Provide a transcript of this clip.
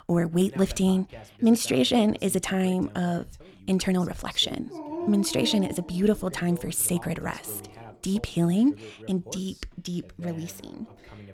or weight lifting menstruation is a time of internal reflection menstruation is a beautiful time for sacred rest deep healing and deep Deep releasing.